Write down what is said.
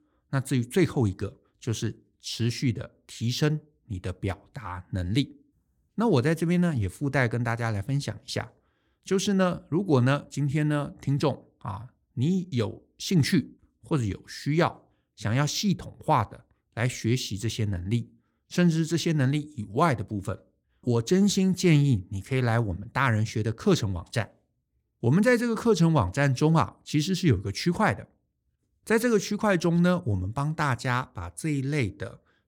。那至于最后一个，就是持续的提升你的表达能力。那我在这边呢，也附带跟大家来分享一下，就是呢，如果呢今天呢听众啊，你有兴趣或者有需要，想要系统化的来学习这些能力。甚至这些能力以外的部分，我真心建议你可以来我们大人学的课程网站。我们在这个课程网站中啊，其实是有一个区块的，在这个区块中呢，我们帮大家把这一类的